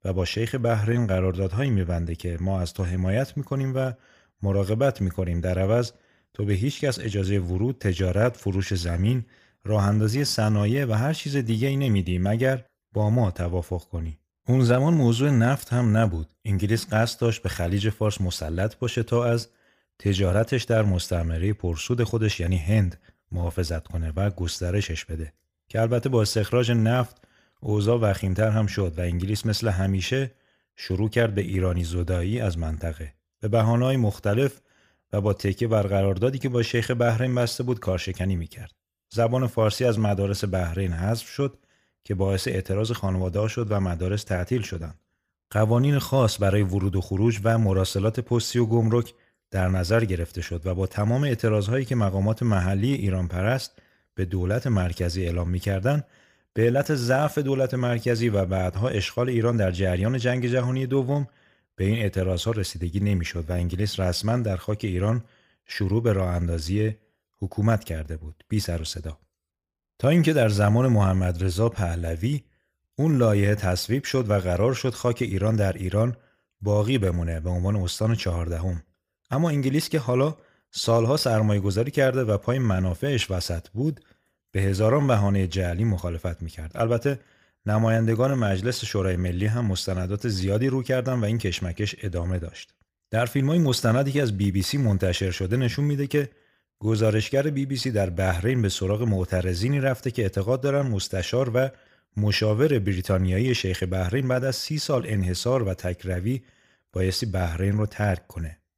و با شیخ بحرین قراردادهایی میبنده که ما از تو حمایت میکنیم و مراقبت میکنیم در عوض تو به هیچکس کس اجازه ورود، تجارت، فروش زمین، راهندازی صنایع و هر چیز دیگه ای نمیدی مگر با ما توافق کنی. اون زمان موضوع نفت هم نبود. انگلیس قصد داشت به خلیج فارس مسلط باشه تا از تجارتش در مستعمره پرسود خودش یعنی هند محافظت کنه و گسترشش بده. که البته با استخراج نفت اوضاع وخیمتر هم شد و انگلیس مثل همیشه شروع کرد به ایرانی زدایی از منطقه. به بحانهای مختلف و با تکه بر که با شیخ بحرین بسته بود کارشکنی میکرد. زبان فارسی از مدارس بحرین حذف شد که باعث اعتراض خانواده شد و مدارس تعطیل شدند. قوانین خاص برای ورود و خروج و مراسلات پستی و گمرک در نظر گرفته شد و با تمام اعتراضهایی که مقامات محلی ایران پرست به دولت مرکزی اعلام میکردند به علت ضعف دولت مرکزی و بعدها اشغال ایران در جریان جنگ جهانی دوم به این اعتراض ها رسیدگی نمیشد و انگلیس رسما در خاک ایران شروع به راه اندازی حکومت کرده بود بی سر و صدا تا اینکه در زمان محمد رضا پهلوی اون لایه تصویب شد و قرار شد خاک ایران در ایران باقی بمونه به عنوان استان چهاردهم. اما انگلیس که حالا سالها سرمایه گذاری کرده و پای منافعش وسط بود به هزاران بهانه جعلی مخالفت میکرد البته نمایندگان مجلس شورای ملی هم مستندات زیادی رو کردن و این کشمکش ادامه داشت. در فیلم های مستندی که از بی بی سی منتشر شده نشون میده که گزارشگر بی بی سی در بحرین به سراغ معترضینی رفته که اعتقاد دارن مستشار و مشاور بریتانیایی شیخ بحرین بعد از سی سال انحصار و تکروی بایستی بحرین رو ترک کنه.